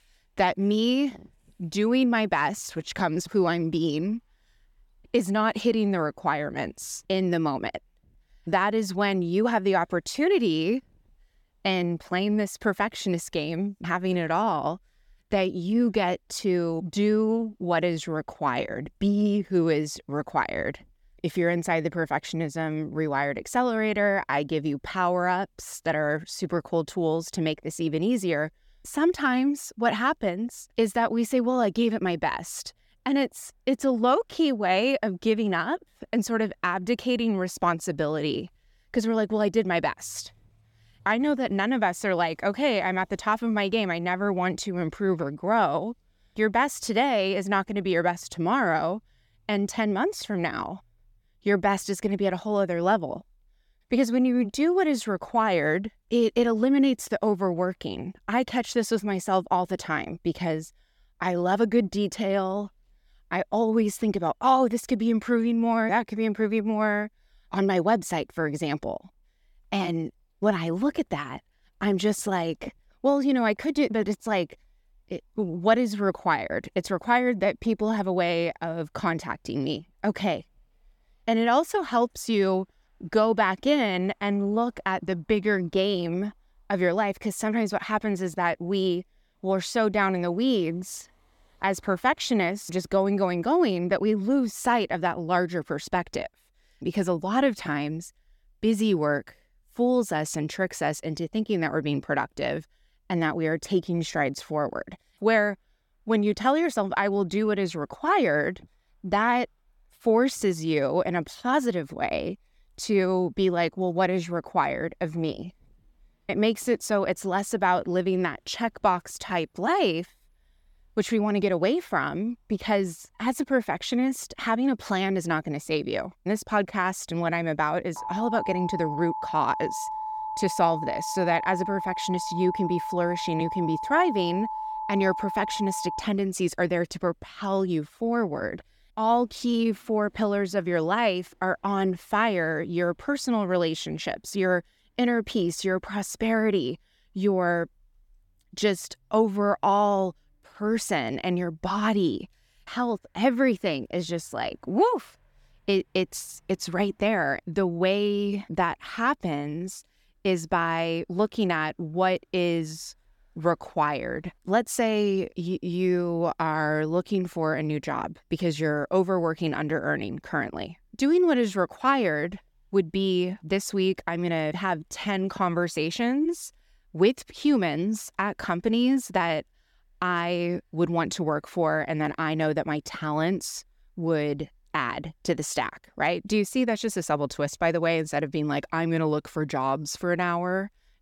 that me doing my best, which comes who I'm being, is not hitting the requirements in the moment. That is when you have the opportunity in playing this perfectionist game, having it all, that you get to do what is required, be who is required. If you're inside the Perfectionism Rewired Accelerator, I give you power ups that are super cool tools to make this even easier. Sometimes what happens is that we say, Well, I gave it my best. And it's, it's a low key way of giving up and sort of abdicating responsibility because we're like, Well, I did my best. I know that none of us are like, Okay, I'm at the top of my game. I never want to improve or grow. Your best today is not going to be your best tomorrow and 10 months from now. Your best is going to be at a whole other level. Because when you do what is required, it, it eliminates the overworking. I catch this with myself all the time because I love a good detail. I always think about, oh, this could be improving more, that could be improving more on my website, for example. And when I look at that, I'm just like, well, you know, I could do it, but it's like, it, what is required? It's required that people have a way of contacting me. Okay and it also helps you go back in and look at the bigger game of your life because sometimes what happens is that we are so down in the weeds as perfectionists just going going going that we lose sight of that larger perspective because a lot of times busy work fools us and tricks us into thinking that we are being productive and that we are taking strides forward where when you tell yourself i will do what is required that Forces you in a positive way to be like, well, what is required of me? It makes it so it's less about living that checkbox type life, which we want to get away from. Because as a perfectionist, having a plan is not going to save you. And this podcast and what I'm about is all about getting to the root cause to solve this so that as a perfectionist, you can be flourishing, you can be thriving, and your perfectionistic tendencies are there to propel you forward. All key four pillars of your life are on fire: your personal relationships, your inner peace, your prosperity, your just overall person, and your body health. Everything is just like woof! It, it's it's right there. The way that happens is by looking at what is. Required. Let's say you are looking for a new job because you're overworking, under earning currently. Doing what is required would be this week, I'm going to have 10 conversations with humans at companies that I would want to work for. And then I know that my talents would add to the stack, right? Do you see that's just a subtle twist, by the way? Instead of being like, I'm going to look for jobs for an hour